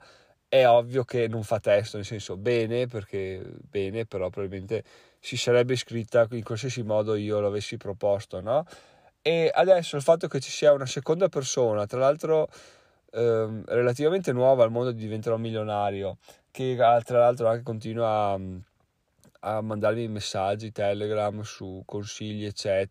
è ovvio che non fa testo nel senso bene perché bene però probabilmente si sarebbe iscritta in qualsiasi modo io l'avessi proposto no e adesso il fatto che ci sia una seconda persona tra l'altro ehm, relativamente nuova al mondo di diventerò milionario che tra l'altro anche continua a, a mandarmi messaggi telegram su consigli